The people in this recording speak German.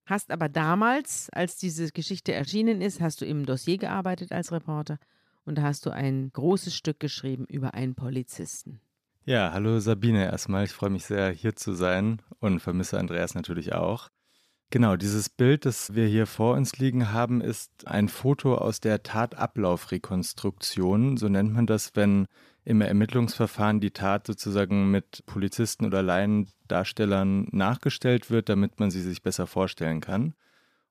hast aber damals, als diese Geschichte erschienen ist, hast du im Dossier gearbeitet als Reporter und da hast du ein großes Stück geschrieben über einen Polizisten. Ja, hallo Sabine erstmal. Ich freue mich sehr hier zu sein und vermisse Andreas natürlich auch. Genau, dieses Bild, das wir hier vor uns liegen haben, ist ein Foto aus der Tatablaufrekonstruktion, so nennt man das, wenn im Ermittlungsverfahren die Tat sozusagen mit Polizisten oder Laiendarstellern nachgestellt wird, damit man sie sich besser vorstellen kann.